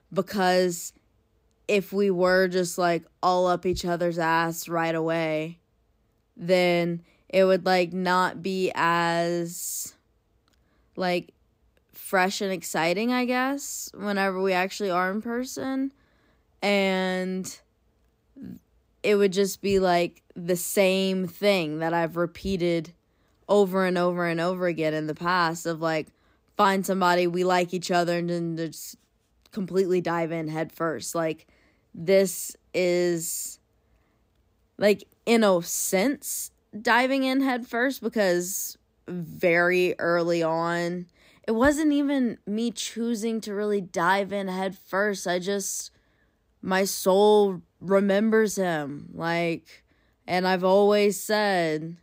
because if we were just like all up each other's ass right away, then it would like not be as like fresh and exciting, I guess, whenever we actually are in person. And it would just be like the same thing that I've repeated. Over and over and over again in the past, of like, find somebody we like each other and then just completely dive in head first. Like, this is like, in a sense, diving in head first because very early on, it wasn't even me choosing to really dive in head first. I just, my soul remembers him. Like, and I've always said,